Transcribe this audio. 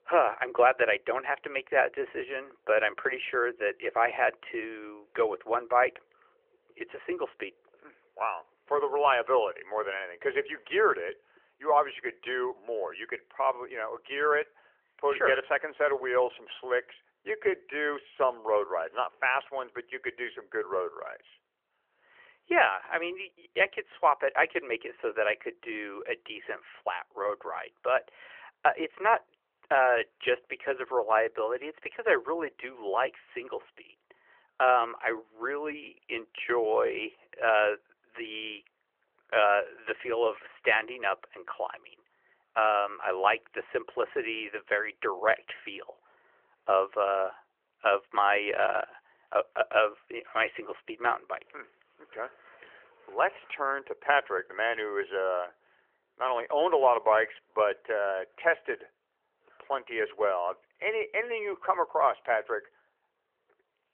huh, I'm glad that I don't have to make that decision, but I'm pretty sure that if I had to go with one bike, it's a single speed. Wow, for the reliability more than anything, cuz if you geared it, you obviously could do more. You could probably, you know, gear it, put sure. get a second set of wheels, some slicks. You could do some road rides, not fast ones, but you could do some good road rides. Yeah, I mean, I could swap it. I could make it so that I could do a decent flat road ride, but uh, it's not uh, just because of reliability. It's because I really do like single speed. Um, I really enjoy uh, the uh, the feel of standing up and climbing. Um, I like the simplicity, the very direct feel of uh, of my uh, of you know, my single speed mountain bike. Hmm. Okay, let's turn to Patrick, the man who is uh, not only owned a lot of bikes but uh, tested plenty as well. Any anything you come across, Patrick,